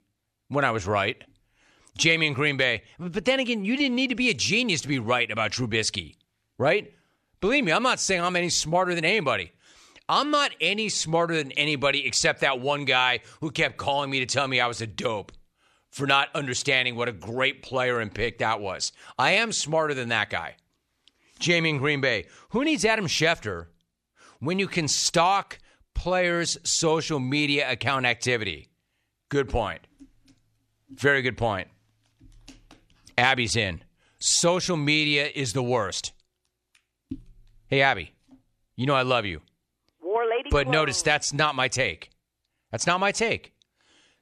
when I was right. Jamie and Green Bay, but then again, you didn't need to be a genius to be right about Trubisky, right? Believe me, I'm not saying I'm any smarter than anybody. I'm not any smarter than anybody except that one guy who kept calling me to tell me I was a dope for not understanding what a great player and pick that was. I am smarter than that guy, Jamie and Green Bay. Who needs Adam Schefter when you can stalk players' social media account activity? Good point. Very good point abby's in social media is the worst hey abby you know i love you war lady but notice that's not my take that's not my take